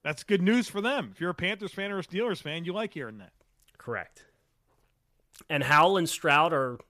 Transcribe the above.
That's good news for them. If you're a Panthers fan or a Steelers fan, you like hearing that. Correct. And Howell and Stroud are